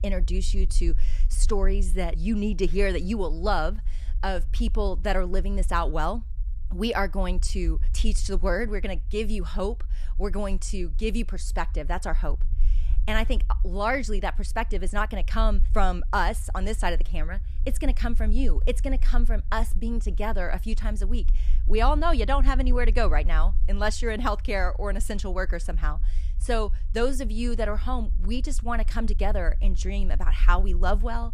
introduce you to stories that you need to hear that you will love of people that are living this out well. We are going to teach the word. We're going to give you hope. We're going to give you perspective. That's our hope. And I think largely that perspective is not gonna come from us on this side of the camera. It's gonna come from you. It's gonna come from us being together a few times a week. We all know you don't have anywhere to go right now unless you're in healthcare or an essential worker somehow. So, those of you that are home, we just wanna come together and dream about how we love well,